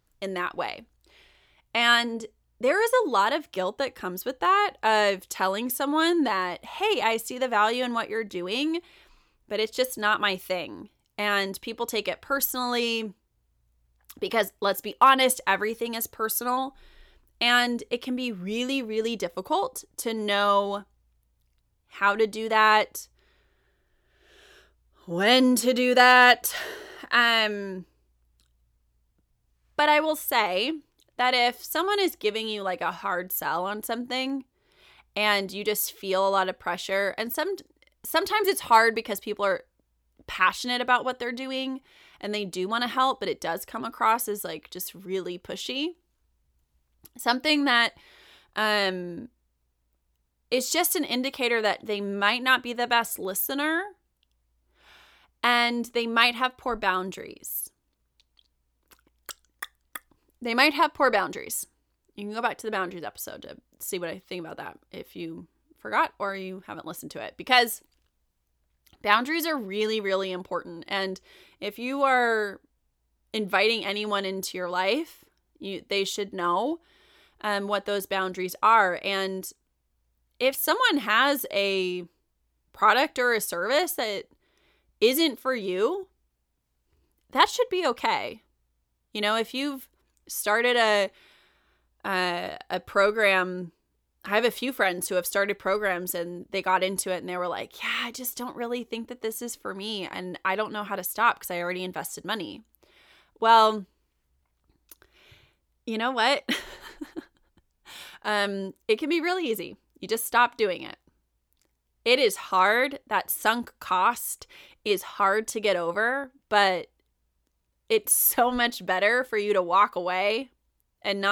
in that way, and. There is a lot of guilt that comes with that of telling someone that hey, I see the value in what you're doing, but it's just not my thing. And people take it personally because let's be honest, everything is personal, and it can be really, really difficult to know how to do that, when to do that. Um but I will say that if someone is giving you like a hard sell on something and you just feel a lot of pressure and some sometimes it's hard because people are passionate about what they're doing and they do want to help but it does come across as like just really pushy something that um it's just an indicator that they might not be the best listener and they might have poor boundaries they might have poor boundaries. You can go back to the boundaries episode to see what I think about that if you forgot or you haven't listened to it. Because boundaries are really, really important. And if you are inviting anyone into your life, you, they should know um, what those boundaries are. And if someone has a product or a service that isn't for you, that should be okay. You know, if you've. Started a, a a program. I have a few friends who have started programs, and they got into it, and they were like, "Yeah, I just don't really think that this is for me, and I don't know how to stop because I already invested money." Well, you know what? um, it can be really easy. You just stop doing it. It is hard. That sunk cost is hard to get over, but. It's so much better for you to walk away and